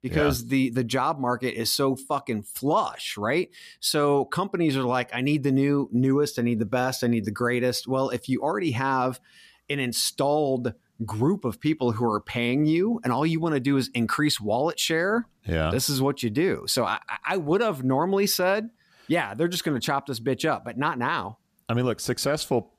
because yeah. the, the job market is so fucking flush, right? So companies are like, I need the new, newest, I need the best, I need the greatest. Well, if you already have an installed group of people who are paying you and all you want to do is increase wallet share, yeah. this is what you do. So I, I would have normally said, yeah, they're just going to chop this bitch up, but not now. I mean, look. Successful